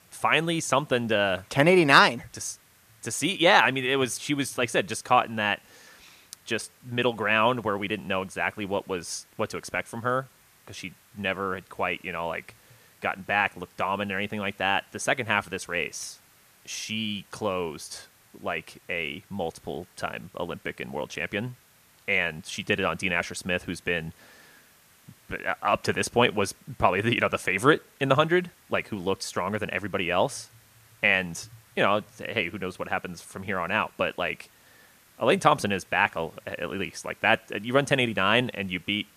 Finally something to 1089 to to see. Yeah, I mean it was she was like I said just caught in that just middle ground where we didn't know exactly what was what to expect from her cuz she never had quite, you know, like gotten back looked dominant or anything like that. The second half of this race, she closed like a multiple time Olympic and world champion and she did it on Dean Asher Smith who's been up to this point was probably the you know the favorite in the hundred like who looked stronger than everybody else and you know hey who knows what happens from here on out but like elaine thompson is back at least like that you run 1089 and you beat